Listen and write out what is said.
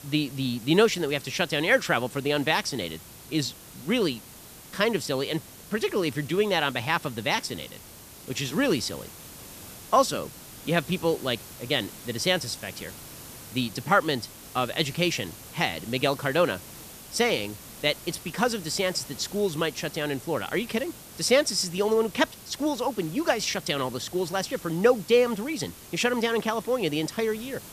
the the the notion that we have to shut down air travel for the unvaccinated is really kind of silly, and particularly if you're doing that on behalf of the vaccinated, which is really silly. Also, you have people like, again, the DeSantis effect here, the Department of Education head, Miguel Cardona, saying that it's because of desantis that schools might shut down in florida are you kidding desantis is the only one who kept schools open you guys shut down all the schools last year for no damned reason you shut them down in california the entire year